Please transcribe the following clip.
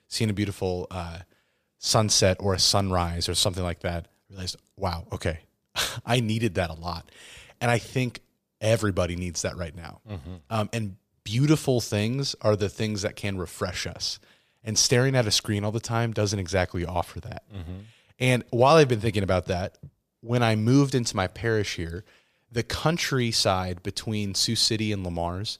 seeing a beautiful uh, sunset or a sunrise or something like that, I realized, wow, okay, I needed that a lot. And I think everybody needs that right now. Mm-hmm. Um, and beautiful things are the things that can refresh us. And staring at a screen all the time doesn't exactly offer that. Mm-hmm. And while I've been thinking about that, when I moved into my parish here, the countryside between Sioux City and Lamar's